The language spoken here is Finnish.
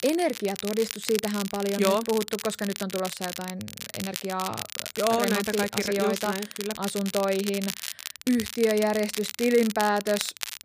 Energiatodistus siitähän on paljon Joo. Nyt puhuttu, koska nyt on tulossa jotain energiaa Joo, näitä kaikki, just, näin, asuntoihin. Yhtiöjärjestys, tilinpäätös.